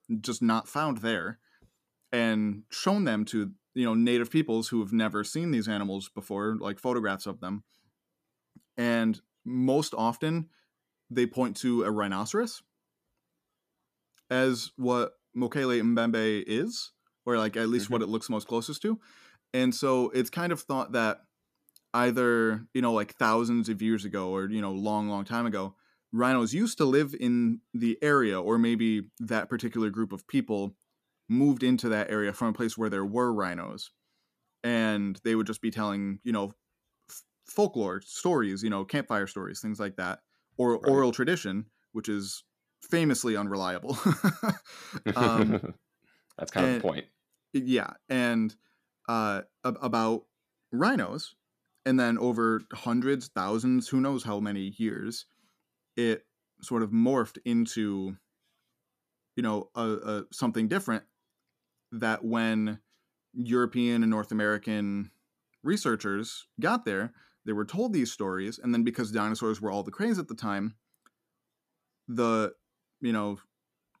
just not found there and shown them to you know native peoples who have never seen these animals before like photographs of them and most often they point to a rhinoceros as what mokele mbembe is or like at least mm-hmm. what it looks most closest to and so it's kind of thought that either, you know, like thousands of years ago or, you know, long, long time ago, rhinos used to live in the area, or maybe that particular group of people moved into that area from a place where there were rhinos. And they would just be telling, you know, f- folklore stories, you know, campfire stories, things like that, or right. oral tradition, which is famously unreliable. um, That's kind and, of the point. Yeah. And. Uh, about rhinos and then over hundreds thousands who knows how many years it sort of morphed into you know a, a something different that when european and north american researchers got there they were told these stories and then because dinosaurs were all the cranes at the time the you know